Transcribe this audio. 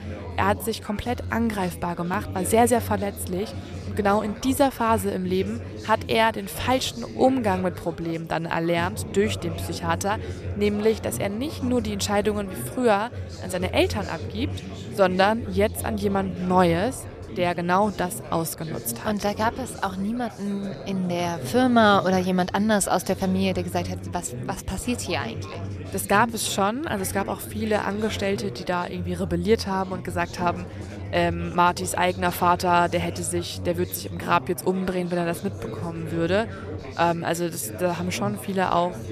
Er hat sich komplett angreifbar gemacht, war sehr, sehr verletzlich. Und genau in dieser Phase im Leben hat er den falschen Umgang mit Problemen dann erlernt durch den Psychiater. Nämlich, dass er nicht nur die Entscheidungen wie früher an seine Eltern abgibt, sondern jetzt an jemand Neues, der genau das ausgenutzt hat. Und da gab es auch niemanden in der Firma oder jemand anders aus der Familie, der gesagt hat, was, was passiert hier eigentlich? Das gab es schon. Also es gab auch viele Angestellte, die da irgendwie rebelliert haben und gesagt haben, ähm, Martis eigener Vater, der hätte sich, der würde sich im Grab jetzt umdrehen, wenn er das mitbekommen würde. Ähm, also das, da haben schon viele auch